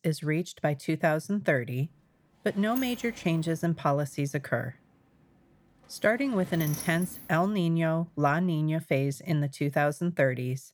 is reached by 2030, but no major changes in policies occur. Starting with an intense El Nino La Nina phase in the 2030s,